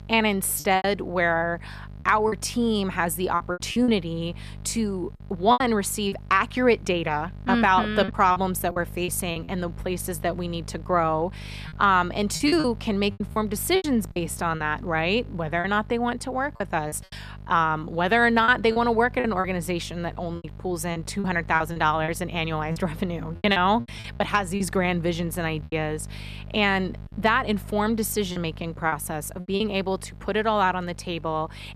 and instead where our team has the opportunity to one receive accurate data about mm-hmm. the problems that we're facing and the places that we need to grow um, and two can make informed decisions based on that right whether or not they want to work with us um, whether or not they want to work at an organization that only pulls in $200000 in annualized revenue you know but has these grand visions and ideas and that informed decision making process of being able to put it all out on the table